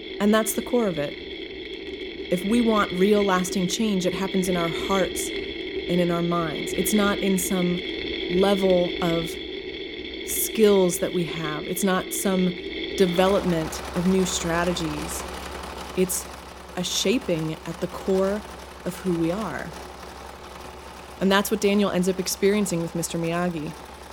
And that's the core of it. If we want real, lasting change, it happens in our hearts and in our minds. It's not in some level of skills that we have, it's not some development of new strategies. It's a shaping at the core of who we are and that's what Daniel ends up experiencing with Mr. Miyagi.